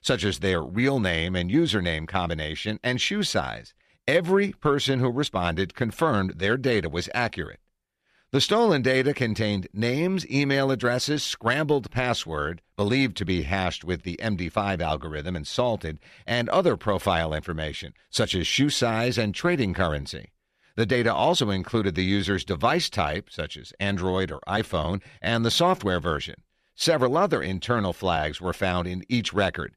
such as their real name and username combination and shoe size. Every person who responded confirmed their data was accurate. The stolen data contained names, email addresses, scrambled password, believed to be hashed with the MD5 algorithm and salted, and other profile information, such as shoe size and trading currency. The data also included the user's device type, such as Android or iPhone, and the software version. Several other internal flags were found in each record,